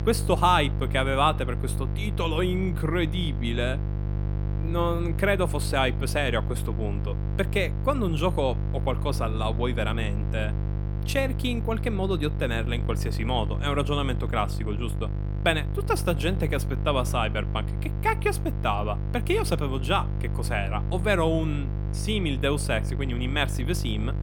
questo hype che avevate per questo titolo incredibile, non credo fosse hype serio a questo punto. Perché quando un gioco o qualcosa la vuoi veramente, cerchi in qualche modo di ottenerla in qualsiasi modo. È un ragionamento classico, giusto? Bene, tutta sta gente che aspettava Cyberpunk, che cacchio aspettava? Perché io sapevo già che cos'era, ovvero un simil Deus Ex, quindi un immersive sim,